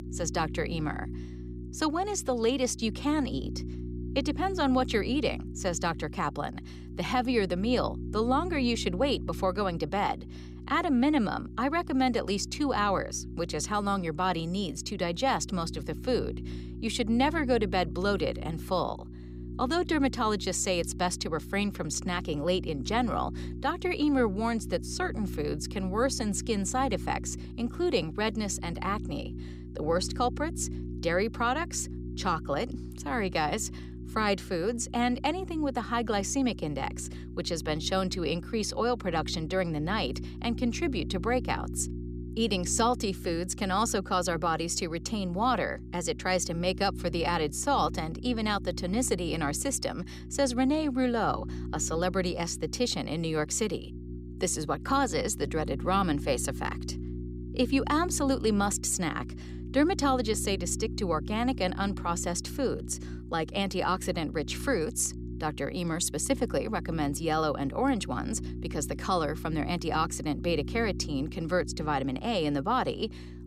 says Dr. Emer. So, when is the latest you can eat? It depends on what you're eating, says Dr. Kaplan. The heavier the meal, the longer you should wait before going to bed. At a minimum, I recommend at least two hours, which is how long your body needs to digest most of the food. You should never go to bed bloated and full. Although dermatologists say it's best to refrain from snacking late in general, Dr. Emer warns that certain foods can worsen skin side effects, including redness and acne. The worst culprits? Dairy products, chocolate. Sorry, guys fried foods, and anything with a high glycemic index, which has been shown to increase oil production during the night and contribute to breakouts. Eating salty foods can also cause our bodies to retain water as it tries to make up for the added salt and even out the tonicity in our system, says René Rouleau, a celebrity esthetician in New York City. This is what causes the dreaded ramen face effect. If you absolutely must snack, dermatologists say to stick to organic and unprocessed foods, like antioxidant rich fruits. Dr. Emer specifically recommends yellow and orange ones because the color from their antioxidant beta carotene converts to vitamin A in the body,